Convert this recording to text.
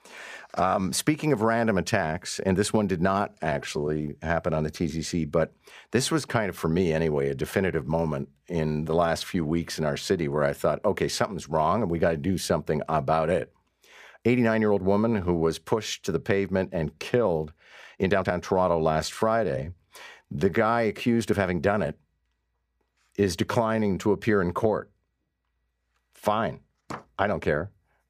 Um, speaking of random attacks, and this one did not actually happen on the TCC, but this was kind of for me anyway, a definitive moment in the last few weeks in our city where I thought, okay, something's wrong and we got to do something about it. 89 year old woman who was pushed to the pavement and killed in downtown Toronto last Friday, the guy accused of having done it. Is declining to appear in court. Fine, I don't care.